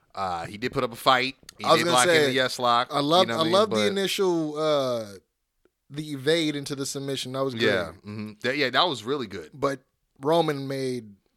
Uh, he did put up a fight. He I was did gonna lock say, in the Yes Lock. I love you know I mean? love the initial uh, the evade into the submission. That was good. Yeah. Mm-hmm. That, yeah, that was really good. But Roman made